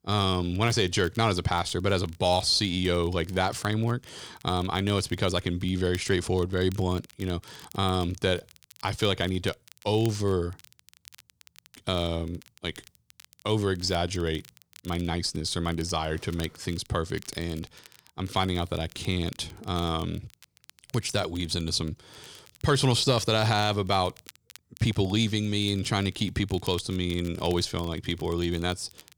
Um, when I say a jerk, not as a pastor, but as a boss, CEO, like that framework. Um, I know it's because I can be very straightforward, very blunt. You know um, that I feel like I need to over, um, like, over exaggerate my niceness or my desire to make things perfect and. I'm finding out that I can't, um, which that weaves into some personal stuff that I have about people leaving me and trying to keep people close to me and always feeling like people are leaving. That's